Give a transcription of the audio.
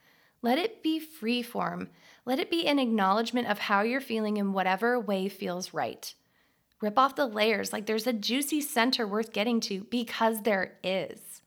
Let it be free form. Let it be an acknowledgement of how you're feeling in whatever way feels right. Rip off the layers like there's a juicy center worth getting to because there is.